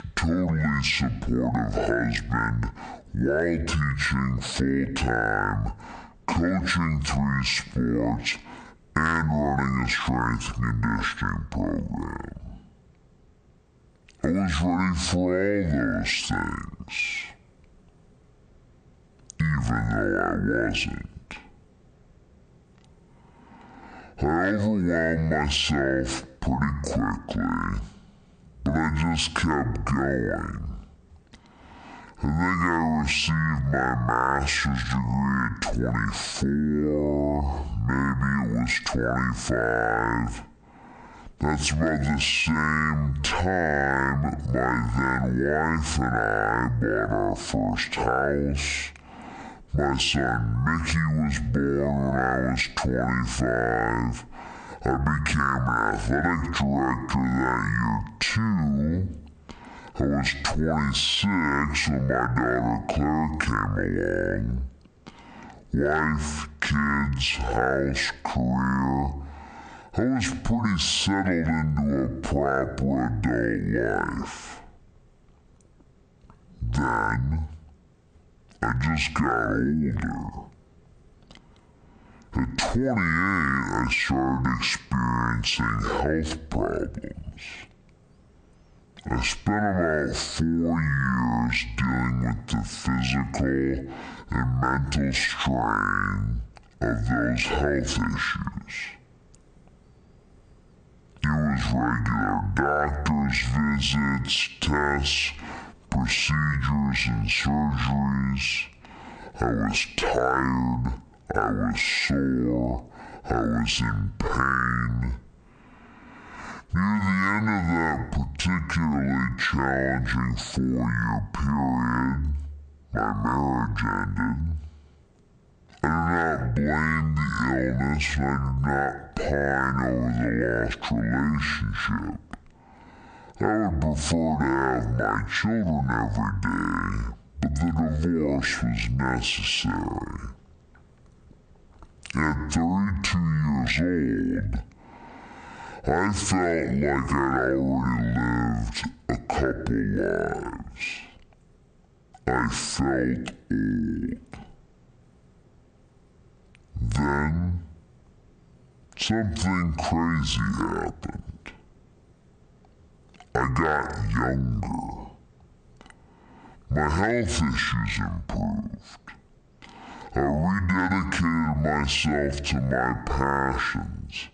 totally supportive husband while teaching full time, coaching three sports, and running a strength and conditioning program. I was ready for all those things, even though I wasn't. I overwhelmed myself pretty quickly, but I just kept going. I think I received my master's degree at 24, maybe it was 25. That's about the same time my then wife and I bought our first house. My son Mickey was born when I was 25. I became an athletic director that year, too. I was 26 when my daughter Claire came along. Wife, kids, house, career, I was pretty settled into a proper adult life. Then I just got older. At 28, I started experiencing health problems. I spent about four years dealing with the physical and mental strain of those health issues. It was regular doctor's visits, tests, procedures, and surgeries. I was tired. I was sore. I was in pain. Near the end of that particularly challenging four year period, my marriage ended. I do not blame the illness, and I do not pine over the lost relationship. I would prefer to have my children every day, but the divorce was necessary. At 32 years old, I felt like I'd already lived a couple lives. I felt old. Then, something crazy happened. I got younger. My health issues improved. I rededicated myself to my passions.